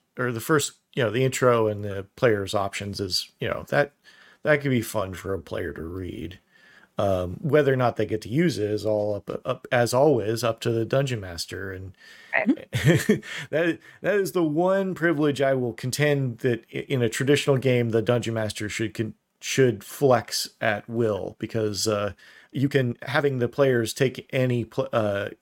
or the first you know the intro and the player's options is you know that that can be fun for a player to read. Um, whether or not they get to use it is all up, up as always, up to the dungeon master, and mm-hmm. that that is the one privilege I will contend that in a traditional game the dungeon master should can, should flex at will because uh, you can having the players take any uh,